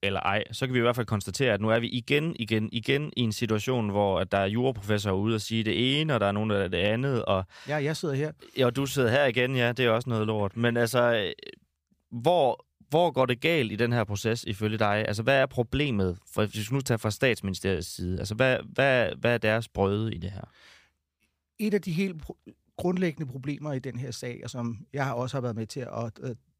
eller ej, så kan vi i hvert fald konstatere, at nu er vi igen, igen, igen i en situation, hvor at der er juraprofessorer ude og sige det ene, og der er nogen, der er det andet. Og, ja, jeg sidder her. Ja, og du sidder her igen, ja, det er jo også noget lort. Men altså, hvor, hvor... går det galt i den her proces, ifølge dig? Altså, hvad er problemet? For, hvis vi skal nu tage fra statsministeriets side. Altså, hvad, hvad, hvad er deres brøde i det her? Et af de helt pro- grundlæggende problemer i den her sag og som jeg også har været med til at, at, at